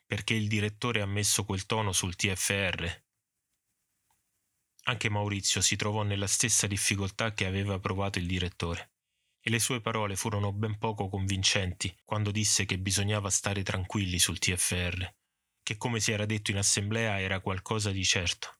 perché il direttore ha messo quel tono sul TFR? Anche Maurizio si trovò nella stessa difficoltà che aveva provato il direttore, e le sue parole furono ben poco convincenti quando disse che bisognava stare tranquilli sul TFR, che come si era detto in assemblea era qualcosa di certo.